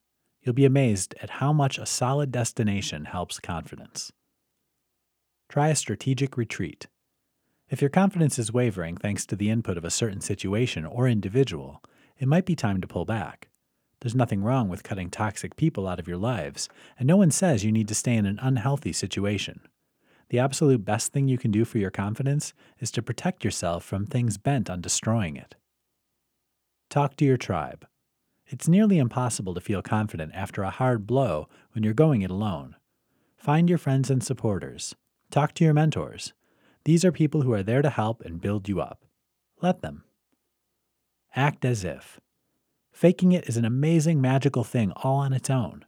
You'll be amazed at how much a solid destination helps confidence. Try a strategic retreat. If your confidence is wavering thanks to the input of a certain situation or individual, it might be time to pull back. There's nothing wrong with cutting toxic people out of your lives, and no one says you need to stay in an unhealthy situation. The absolute best thing you can do for your confidence is to protect yourself from things bent on destroying it. Talk to your tribe. It's nearly impossible to feel confident after a hard blow when you're going it alone. Find your friends and supporters, talk to your mentors. These are people who are there to help and build you up. Let them. Act as if. Faking it is an amazing, magical thing all on its own.